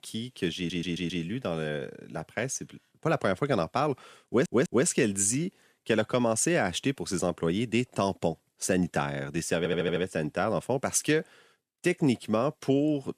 que j'ai lu dans le, la presse. Ce pas la première fois qu'on en parle. Où est-ce qu'elle dit qu'elle a commencé à acheter pour ses employés des tampons sanitaires, des serviettes sanitaires, en fond? Parce que techniquement, pour